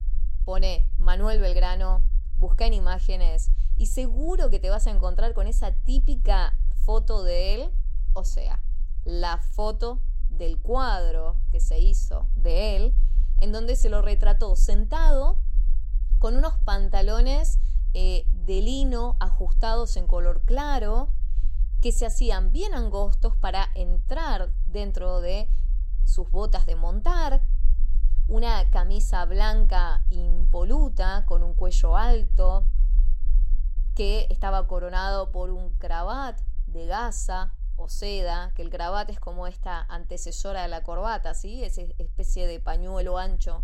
pone Manuel Belgrano, busca en imágenes y seguro que te vas a encontrar con esa típica foto de él. O sea, la foto del cuadro que se hizo de él. En donde se lo retrató sentado con unos pantalones eh, de lino ajustados en color claro. Que se hacían bien angostos para entrar dentro de sus botas de montar una camisa blanca impoluta con un cuello alto que estaba coronado por un cravat de gasa o seda que el cravat es como esta antecesora de la corbata sí esa especie de pañuelo ancho